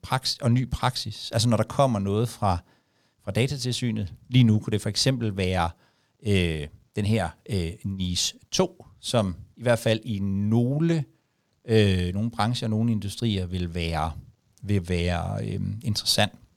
praks- og ny praksis. Altså når der kommer noget fra, fra datatilsynet. Lige nu kunne det for eksempel være øh, den her øh, NIS 2 som i hvert fald i nogle, øh, nogle brancher nogle industrier vil være, vil være øh, interessant.